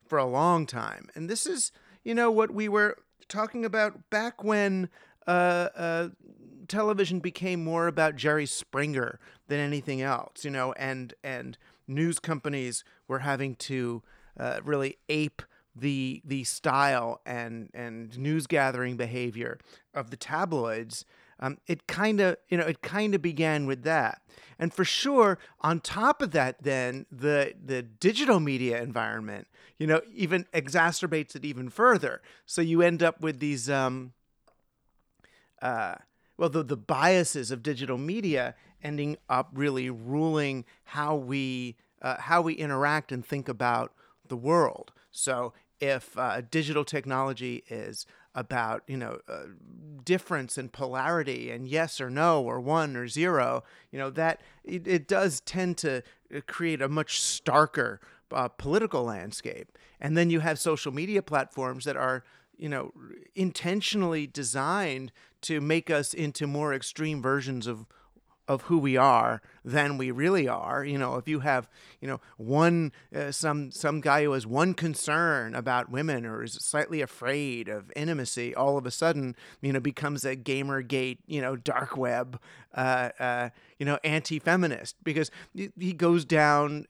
for a long time and this is you know what we were talking about back when uh, uh, television became more about jerry springer than anything else you know and and news companies were having to uh, really ape the, the style and and news gathering behavior of the tabloids, um, it kind of you know it kind of began with that, and for sure on top of that then the the digital media environment you know even exacerbates it even further. So you end up with these um, uh, well the, the biases of digital media ending up really ruling how we uh, how we interact and think about the world. So. If uh, digital technology is about you know uh, difference and polarity and yes or no or one or zero you know that it, it does tend to create a much starker uh, political landscape and then you have social media platforms that are you know intentionally designed to make us into more extreme versions of. Of who we are than we really are, you know. If you have, you know, one uh, some some guy who has one concern about women or is slightly afraid of intimacy, all of a sudden, you know, becomes a GamerGate, you know, dark web, uh, uh, you know, anti-feminist because he goes down